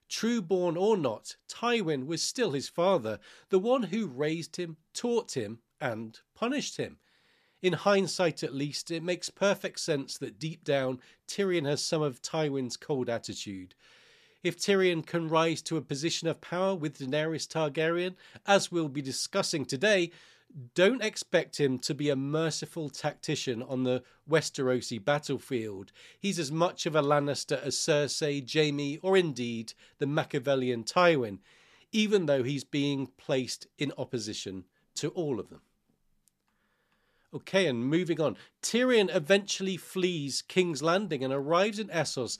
true born or not tywin was still his father the one who raised him taught him and punished him in hindsight at least it makes perfect sense that deep down tyrion has some of tywin's cold attitude if Tyrion can rise to a position of power with Daenerys Targaryen, as we'll be discussing today, don't expect him to be a merciful tactician on the Westerosi battlefield. He's as much of a Lannister as Cersei, Jaime, or indeed the Machiavellian Tywin, even though he's being placed in opposition to all of them. OK, and moving on. Tyrion eventually flees King's Landing and arrives in Essos